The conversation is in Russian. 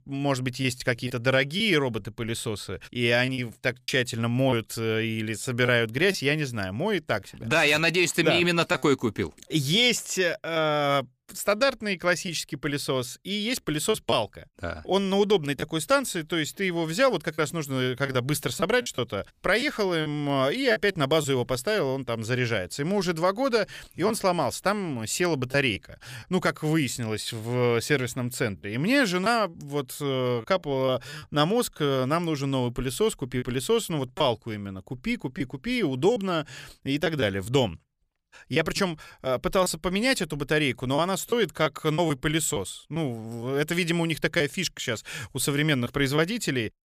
может быть, есть какие-то дорогие роботы-пылесосы, и они так тщательно моют или собирают грязь, я не знаю, мой и так себе. Да, я надеюсь, ты да. мне именно такой купил. Есть... Стандартный классический пылесос. И есть пылесос-палка. Да. Он на удобной такой станции. То есть, ты его взял, вот как раз нужно, когда быстро собрать что-то, проехал им, и опять на базу его поставил. Он там заряжается. Ему уже два года и он сломался. Там села батарейка. Ну, как выяснилось, в сервисном центре. И мне жена вот капала на мозг: нам нужен новый пылесос, купи пылесос. Ну, вот палку именно. Купи, купи, купи, удобно, и так далее. В дом. Я причем пытался поменять эту батарейку, но она стоит как новый пылесос. Ну, это видимо у них такая фишка сейчас у современных производителей